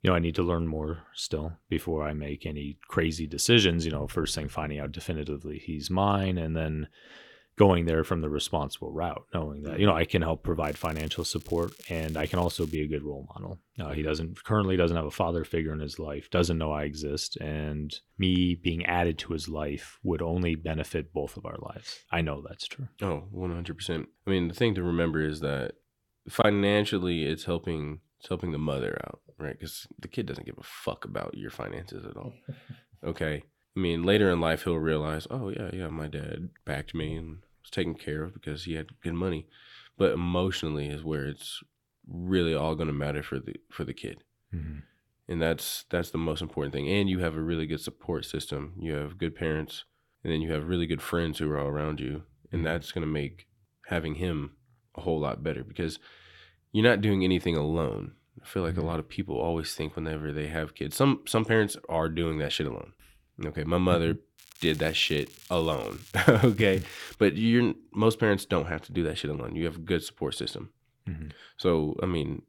know i need to learn more still before i make any crazy decisions you know first thing finding out definitively he's mine and then going there from the responsible route knowing that you know i can help provide financial support and i can also be a good role model uh, he doesn't currently doesn't have a father figure in his life doesn't know i exist and me being added to his life would only benefit both of our lives i know that's true oh 100% i mean the thing to remember is that financially it's helping it's helping the mother out right because the kid doesn't give a fuck about your finances at all okay I mean, later in life, he'll realize, "Oh, yeah, yeah, my dad backed me and was taken care of because he had good money." But emotionally is where it's really all going to matter for the for the kid, mm-hmm. and that's that's the most important thing. And you have a really good support system, you have good parents, and then you have really good friends who are all around you, and that's going to make having him a whole lot better because you're not doing anything alone. I feel like mm-hmm. a lot of people always think whenever they have kids. Some some parents are doing that shit alone okay my mother mm-hmm. did that shit alone okay mm-hmm. but you're most parents don't have to do that shit alone you have a good support system mm-hmm. so i mean